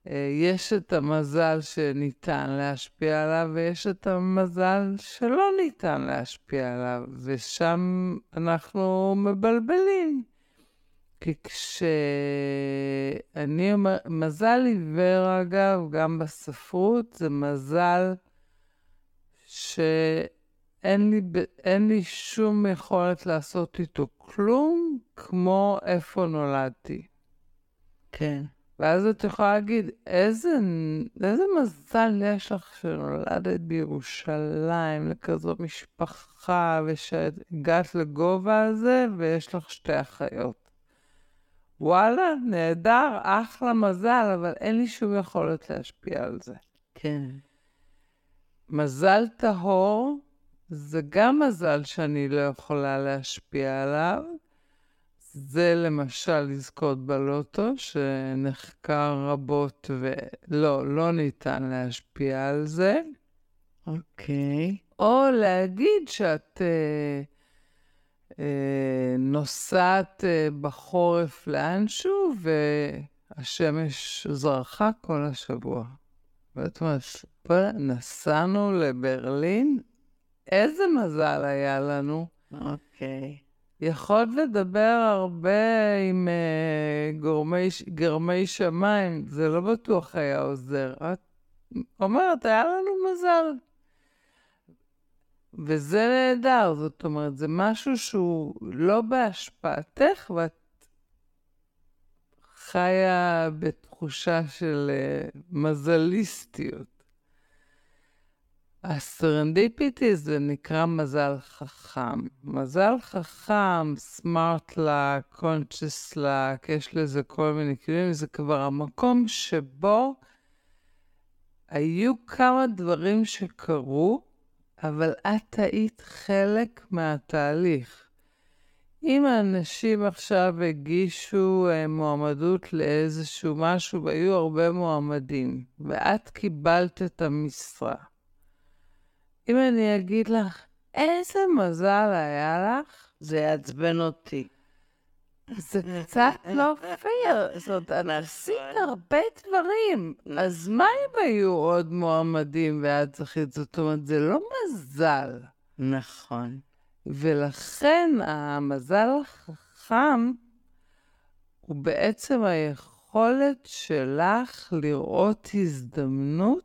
יש את המזל שניתן להשפיע עליו, ויש את המזל שלא ניתן להשפיע עליו, ושם אנחנו מבלבלים. כי כשאני אומר, מזל עיוור, אגב, גם בספרות, זה מזל שאין לי, לי שום יכולת לעשות איתו כלום, כמו איפה נולדתי. כן. ואז את יכולה להגיד, איזה, איזה מזל יש לך שנולדת בירושלים, לכזו משפחה, ושהגעת לגובה הזה, ויש לך שתי אחיות. וואלה, נהדר, אחלה מזל, אבל אין לי שום יכולת להשפיע על זה. כן. מזל טהור, זה גם מזל שאני לא יכולה להשפיע עליו. זה למשל לזכות בלוטו, שנחקר רבות ולא, לא ניתן להשפיע על זה. אוקיי. או להגיד שאת נוסעת בחורף לאנשהו, והשמש זרחה כל השבוע. ואת אומרת, נסענו לברלין, איזה מזל היה לנו. אוקיי. Okay. יכולת לדבר הרבה עם uh, גורמי, גרמי שמיים, זה לא בטוח היה עוזר. את אומרת, היה לנו מזל. וזה נהדר, זאת אומרת, זה משהו שהוא לא בהשפעתך, ואת חיה בתחושה של uh, מזליסטיות. הסרנדיפיטי זה נקרא מזל חכם. מזל חכם, סמארט לק, קונצ'ס לק, יש לזה כל מיני קיומים, זה כבר המקום שבו היו כמה דברים שקרו, אבל את היית חלק מהתהליך. אם האנשים עכשיו הגישו מועמדות לאיזשהו משהו, והיו הרבה מועמדים, ואת קיבלת את המשרה. אם אני אגיד לך, איזה מזל היה לך... זה יעצבן אותי. זה קצת לא פייר, זאת אומרת, אני עשית הרבה דברים, אז מה אם היו עוד מועמדים ואת זכית? זאת אומרת, זה לא מזל. נכון. ולכן, המזל החכם הוא בעצם היכולת שלך לראות